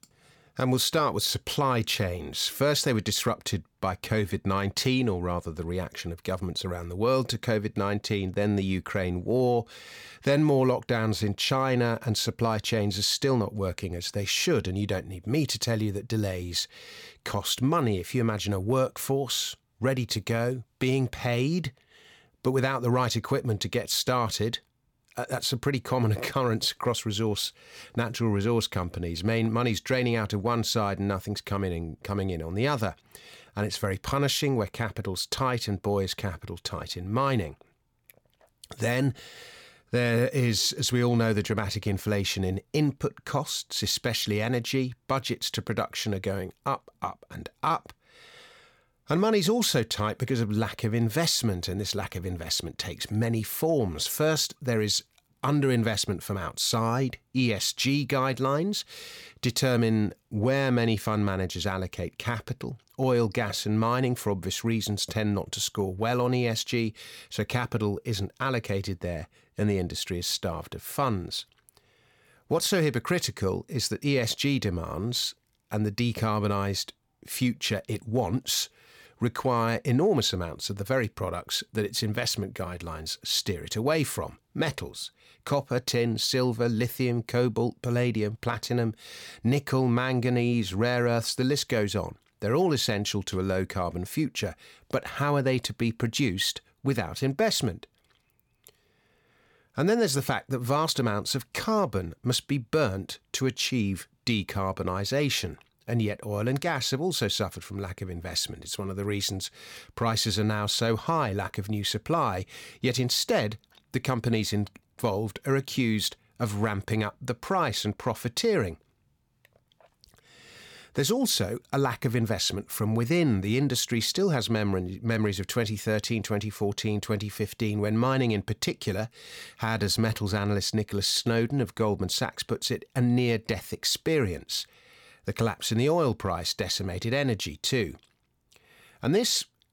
And we'll start with supply chains. First, they were disrupted by COVID 19, or rather the reaction of governments around the world to COVID 19, then the Ukraine war, then more lockdowns in China, and supply chains are still not working as they should. And you don't need me to tell you that delays cost money. If you imagine a workforce ready to go, being paid, but without the right equipment to get started, uh, that's a pretty common occurrence across resource, natural resource companies. Main, money's draining out of one side, and nothing's coming in. And coming in on the other, and it's very punishing. Where capital's tight, and boy, is capital tight in mining. Then there is, as we all know, the dramatic inflation in input costs, especially energy. Budgets to production are going up, up, and up and money's also tight because of lack of investment and this lack of investment takes many forms. first, there is underinvestment from outside. esg guidelines determine where many fund managers allocate capital. oil, gas and mining for obvious reasons tend not to score well on esg, so capital isn't allocated there and the industry is starved of funds. what's so hypocritical is that esg demands and the decarbonised future it wants require enormous amounts of the very products that its investment guidelines steer it away from metals copper tin silver lithium cobalt palladium platinum nickel manganese rare earths the list goes on they're all essential to a low-carbon future but how are they to be produced without investment and then there's the fact that vast amounts of carbon must be burnt to achieve decarbonisation and yet, oil and gas have also suffered from lack of investment. It's one of the reasons prices are now so high, lack of new supply. Yet, instead, the companies involved are accused of ramping up the price and profiteering. There's also a lack of investment from within. The industry still has mem- memories of 2013, 2014, 2015, when mining, in particular, had, as metals analyst Nicholas Snowden of Goldman Sachs puts it, a near death experience. The collapse in the oil price decimated energy too. And this